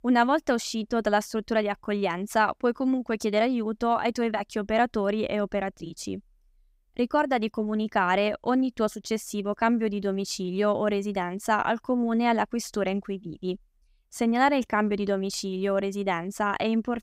Una volta uscito dalla struttura di accoglienza puoi comunque chiedere aiuto ai tuoi vecchi operatori e operatrici. Ricorda di comunicare ogni tuo successivo cambio di domicilio o residenza al comune e alla questura in cui vivi. Segnalare il cambio di domicilio o residenza è